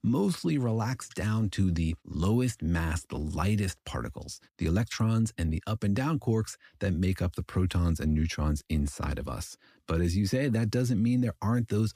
mostly relaxed down to the lowest mass, the lightest particles, the electrons and the up and down quarks that make up the protons and neutrons inside of us. But as you say, that doesn't mean there aren't those